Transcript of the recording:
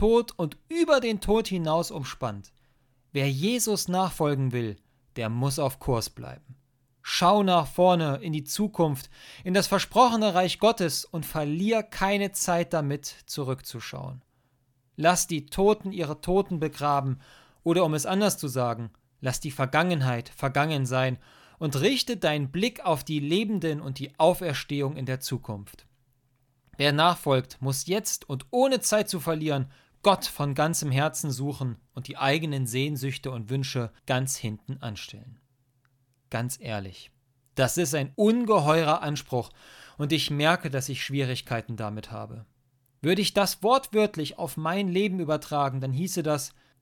und über den Tod hinaus umspannt. Wer Jesus nachfolgen will, der muss auf Kurs bleiben. Schau nach vorne, in die Zukunft, in das versprochene Reich Gottes und verliere keine Zeit damit zurückzuschauen. Lass die Toten ihre Toten begraben oder um es anders zu sagen, Lass die Vergangenheit vergangen sein und richte deinen Blick auf die Lebenden und die Auferstehung in der Zukunft. Wer nachfolgt, muss jetzt und ohne Zeit zu verlieren Gott von ganzem Herzen suchen und die eigenen Sehnsüchte und Wünsche ganz hinten anstellen. Ganz ehrlich, das ist ein ungeheurer Anspruch und ich merke, dass ich Schwierigkeiten damit habe. Würde ich das wortwörtlich auf mein Leben übertragen, dann hieße das,